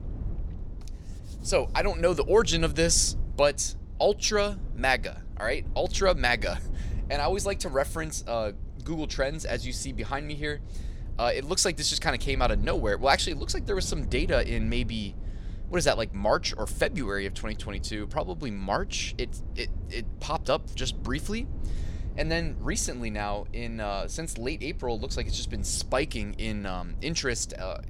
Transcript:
so i don't know the origin of this but ultra maga all right ultra maga and i always like to reference uh, google trends as you see behind me here uh it looks like this just kind of came out of nowhere well actually it looks like there was some data in maybe what is that like march or february of 2022 probably march it it it popped up just briefly and then recently now in uh, since late april it looks like it's just been spiking in um, interest